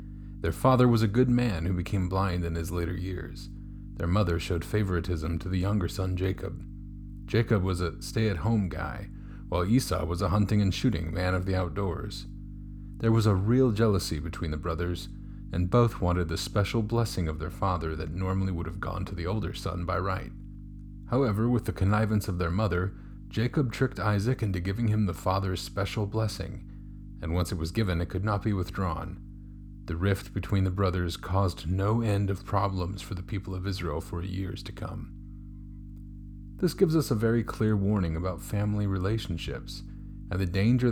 Their father was a good man who became blind in his later years. Their mother showed favoritism to the younger son, Jacob. Jacob was a stay at home guy, while Esau was a hunting and shooting man of the outdoors. There was a real jealousy between the brothers, and both wanted the special blessing of their father that normally would have gone to the older son by right. However, with the connivance of their mother, Jacob tricked Isaac into giving him the father's special blessing, and once it was given, it could not be withdrawn. The rift between the brothers caused no end of problems for the people of Israel for years to come. This gives us a very clear warning about family relationships and the danger